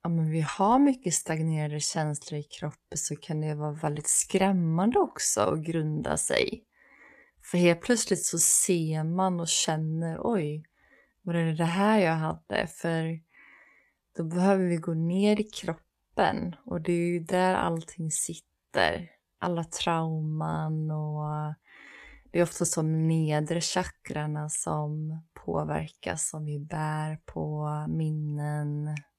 om vi har mycket stagnerade känslor i kroppen så kan det vara väldigt skrämmande också att grunda sig. För Helt plötsligt så ser man och känner oj, vad är det här jag hade För Då behöver vi gå ner i kroppen, och det är ju där allting sitter. Alla trauman och trauman Det är ofta som nedre chakrarna som påverkas som vi bär på minnen,